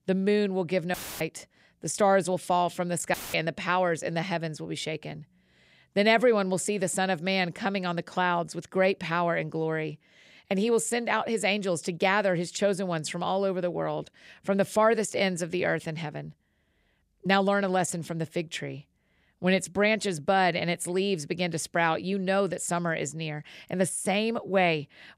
the moon will give no light, the stars will fall from the sky, and the powers in the heavens will be shaken. Then everyone will see the Son of Man coming on the clouds with great power and glory. And he will send out his angels to gather his chosen ones from all over the world, from the farthest ends of the earth and heaven. Now learn a lesson from the fig tree. When its branches bud and its leaves begin to sprout, you know that summer is near. In the same way,